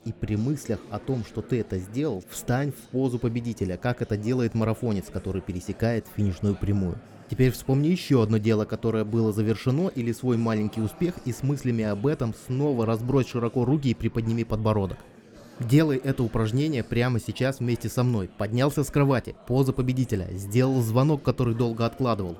и при мыслях о том, что ты это сделал, встань в позу победителя, как это делает марафонец, который пересекает финишную прямую. Теперь вспомни еще одно дело, которое было завершено, или свой маленький успех, и с мыслями об этом снова разбрось широко руки и приподними подбородок. Делай это упражнение прямо сейчас вместе со мной. Поднялся с кровати. Поза победителя. Сделал звонок, который долго откладывал.